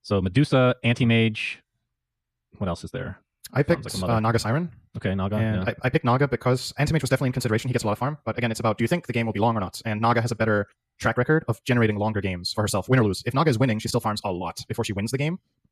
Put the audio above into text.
So, Medusa, Anti-mage... What else is there? I picked like a uh, Naga Siren. Okay, Naga. And yeah. I, I picked Naga because Antimage was definitely in consideration. He gets a lot of farm. But again, it's about do you think the game will be long or not? And Naga has a better track record of generating longer games for herself, win or lose. If Naga is winning, she still farms a lot before she wins the game.